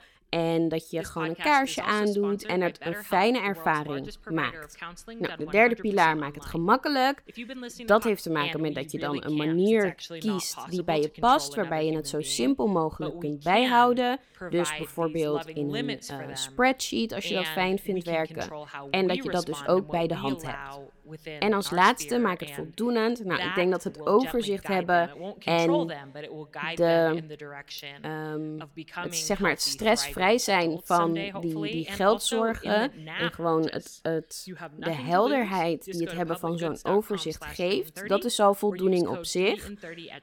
En dat je gewoon een kaarsje aandoet en het een fijne ervaring maakt. Nou, de derde pilaar: maak het gemakkelijk. Dat heeft te maken met dat je dan een manier kiest die bij je past, waarbij je het zo simpel mogelijk kunt bijhouden. Dus bijvoorbeeld in een uh, spreadsheet, als je dat fijn vindt werken. En dat je dat dus ook bij de hand hebt. En als laatste, maak het voldoende. Nou, ik denk dat het overzicht hebben en de, um, het, zeg maar het stressvrij zijn van die, die geldzorgen en gewoon het. het de helderheid die het hebben van zo'n overzicht geeft, dat is al voldoening op zich,